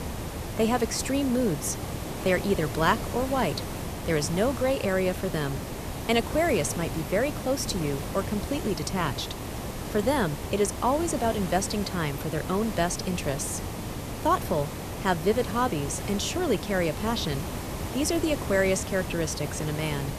They have extreme moods, they are either black or white. There is no gray area for them. An Aquarius might be very close to you or completely detached. For them, it is always about investing time for their own best interests. Thoughtful, have vivid hobbies and surely carry a passion. These are the Aquarius characteristics in a man.